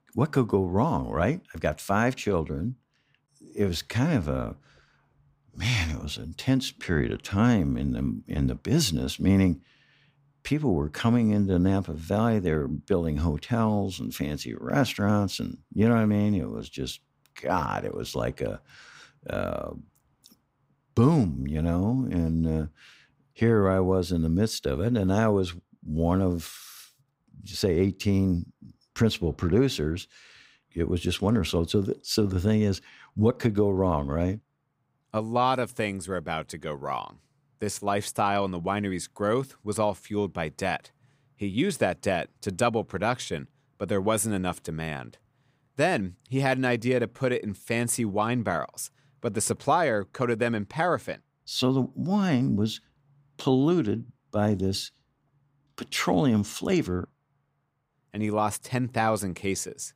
what could go wrong, right? I've got five children. It was kind of a Man, it was an intense period of time in the in the business. Meaning, people were coming into Napa Valley. They were building hotels and fancy restaurants, and you know what I mean. It was just God. It was like a, a boom, you know. And uh, here I was in the midst of it, and I was one of, say, eighteen principal producers. It was just wonderful. So, the, so the thing is, what could go wrong, right? A lot of things were about to go wrong. This lifestyle and the winery's growth was all fueled by debt. He used that debt to double production, but there wasn't enough demand. Then he had an idea to put it in fancy wine barrels, but the supplier coated them in paraffin. So the wine was polluted by this petroleum flavor. And he lost 10,000 cases.